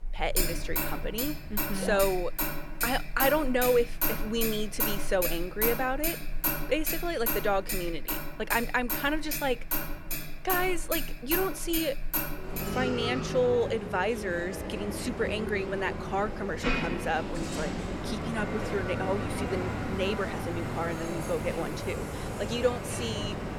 pet industry company mm-hmm. yeah. so i i don't know if if we need to be so angry about it basically like the dog community like i'm i'm kind of just like guys like you don't see financial advisors getting super angry when that car commercial comes up when it's like keeping up with your na- oh you see the neighbor has a new car and then you go get one too like you don't see